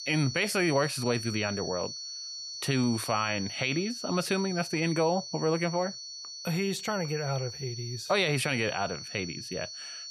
and basically works his way through the underworld to find Hades. I'm assuming that's the end goal. What we're looking for, he's trying to get out of Hades. Oh yeah, he's trying to get out of Hades. Yeah,